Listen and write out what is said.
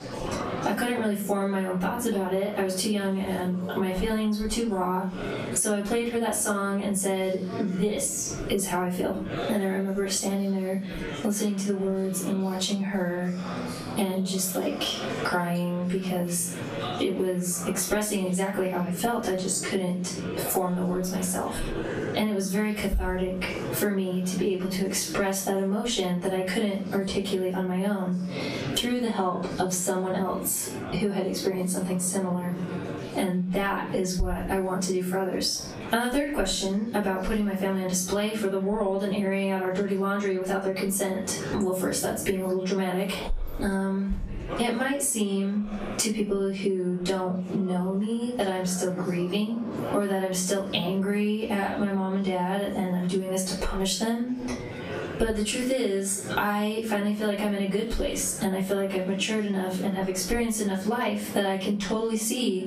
I couldn't really form my own thoughts about it. I was too young and my feelings were too raw. so I played her that song and said, "This is how I feel." And I remember standing there listening to the words and watching her and just like crying because it was expressing exactly how I felt. I just couldn't form the words myself. And it was very cathartic for me to be able to express that emotion that I couldn't articulate on my own through the help of someone else who had experienced something similar. And that is what I want to do for others. And the third question about putting my family on display for the world and airing out our dirty laundry without their consent. Well first that's being a little dramatic. Um it might seem to people who don't know me that I'm still grieving or that I'm still angry at my mom and dad and I'm doing this to punish them. But the truth is, I finally feel like I'm in a good place and I feel like I've matured enough and have experienced enough life that I can totally see